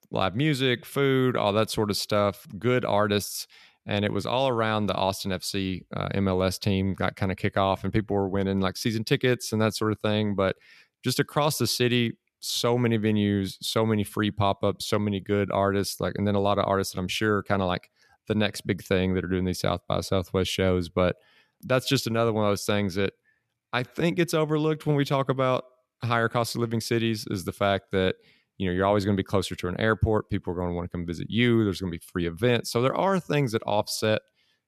live music food all that sort of stuff good artists and it was all around the austin fc uh, mls team got kind of kickoff and people were winning like season tickets and that sort of thing but just across the city so many venues so many free pop-ups so many good artists like and then a lot of artists that i'm sure are kind of like the next big thing that are doing these south by southwest shows but that's just another one of those things that I think it's overlooked when we talk about higher cost of living cities is the fact that, you know, you're always going to be closer to an airport. People are going to want to come visit you. There's going to be free events. So there are things that offset